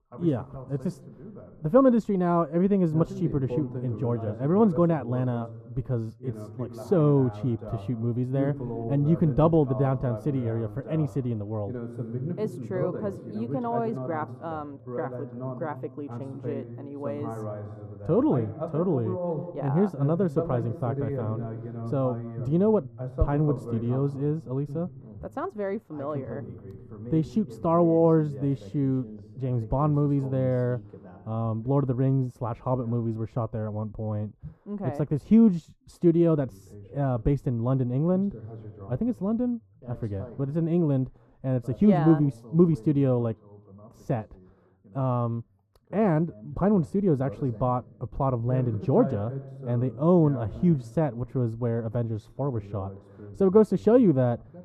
yeah. It's just the film industry now. Everything is much cheaper to shoot in Georgia. Everyone's going to Atlanta because it's like so cheap to shoot movies there, and you can double the downtown city area for any city in the world it's true because you can always graph um, graphi- graphically change it anyways totally totally yeah. and here's another surprising fact i found so do you know what pinewood studios is elisa that sounds very familiar they shoot star wars they shoot james bond movies there Um, lord of the rings slash hobbit movies were shot there at one point okay. it's like this huge studio that's uh, based in london england i think it's london I forget. But it's in England and it's a huge yeah. movie movie studio like set. Um and Pinewood Studios actually bought a plot of land in Georgia and they own a huge set which was where Avengers 4 was shot. So it goes to show you that,